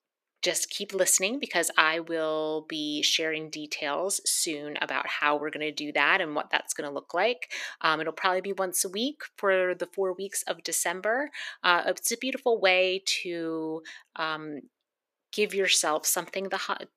just keep listening because I will be sharing details soon about how we're going to do that and what that's going to look like. Um, it'll probably be once a week for the four weeks of December. Uh, it's a beautiful way to um, give yourself something the